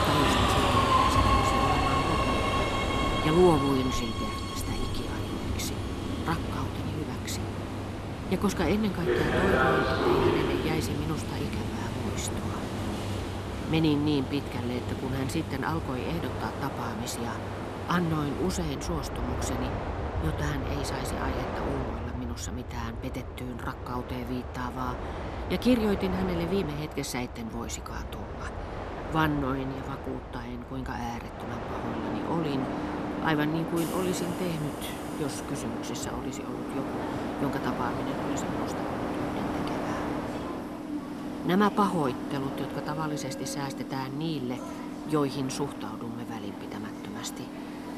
Tajusin silloin, että se tulisi olemaan lopullinen ja luovuin Gilbertestä ikiajoiksi, rakkauteni hyväksi ja koska ennen kaikkea toivoin, ettei hänelle jäisi minusta ikävää muistoa. Menin niin pitkälle, että kun hän sitten alkoi ehdottaa tapaamisia, annoin usein suostumukseni, jota hän ei saisi aihetta uumoilla minussa mitään petettyyn rakkauteen viittaavaa, ja kirjoitin hänelle viime hetkessä, etten voisikaan tulla. Vannoin ja vakuuttaen, kuinka äärettömän pahoillani olin, Aivan niin kuin olisin tehnyt, jos kysymyksessä olisi ollut joku, jonka tapaaminen olisi minusta ollut yhdentekevää. Nämä pahoittelut, jotka tavallisesti säästetään niille, joihin suhtaudumme välinpitämättömästi,